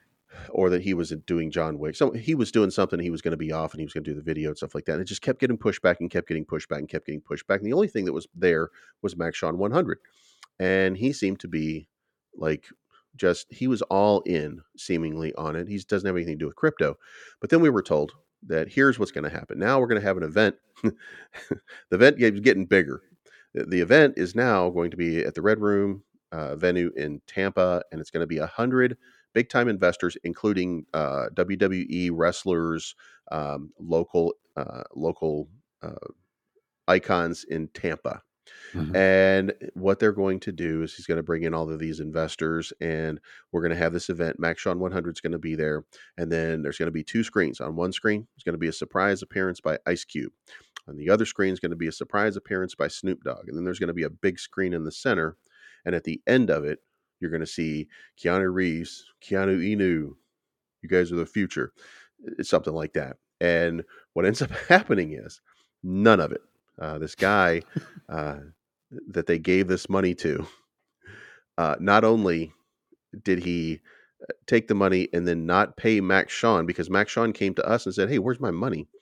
or that he was doing john wick so he was doing something he was going to be off and he was going to do the video and stuff like that and it just kept getting pushed back and kept getting pushed back and kept getting pushed back and the only thing that was there was max shawn 100 and he seemed to be like just he was all in, seemingly on it. He doesn't have anything to do with crypto, but then we were told that here's what's going to happen. Now we're going to have an event. the event is getting bigger. The, the event is now going to be at the Red Room uh, venue in Tampa, and it's going to be a hundred big time investors, including uh, WWE wrestlers, um, local, uh, local uh, icons in Tampa. Mm-hmm. And what they're going to do is he's going to bring in all of these investors, and we're going to have this event. Max Sean One Hundred is going to be there, and then there's going to be two screens. On one screen, there's going to be a surprise appearance by Ice Cube. On the other screen, is going to be a surprise appearance by Snoop Dogg. And then there's going to be a big screen in the center. And at the end of it, you're going to see Keanu Reeves, Keanu Inu. You guys are the future. It's something like that. And what ends up happening is none of it. Uh, this guy uh, that they gave this money to, uh, not only did he take the money and then not pay Max Sean, because Max Sean came to us and said, Hey, where's my money?